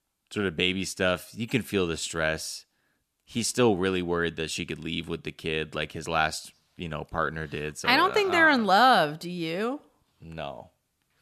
sort of baby stuff, you can feel the stress. He's still really worried that she could leave with the kid, like his last you know partner did. So I don't uh, think they're uh, in love. Do you? No.